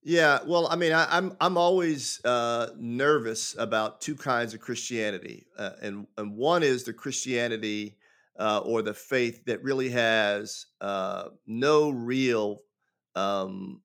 Yeah, well, I mean, I, I'm I'm always uh, nervous about two kinds of Christianity, uh, and and one is the Christianity uh, or the faith that really has uh, no real um,